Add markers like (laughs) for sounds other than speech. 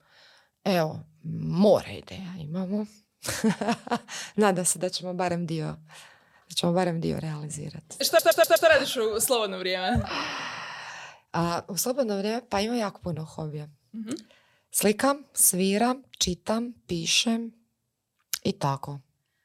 evo, mora ideja imamo. (laughs) Nada se da ćemo barem dio da ćemo barem dio realizirati. Što radiš u slobodno vrijeme? A u slobodno vrijeme pa ima jako puno hobija. Mm-hmm. Slikam, sviram, čitam, pišem i tako.